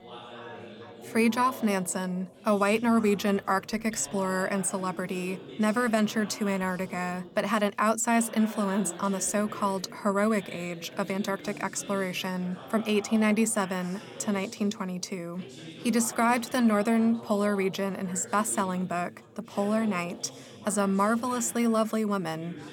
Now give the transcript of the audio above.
Fridtjof Nansen, a white Norwegian arctic explorer and celebrity, never ventured to Antarctica but had an outsized influence on the so-called heroic age of Antarctic exploration from 1897 to 1922. He described the northern polar region in his best-selling book, The Polar Night, as a marvelously lovely woman.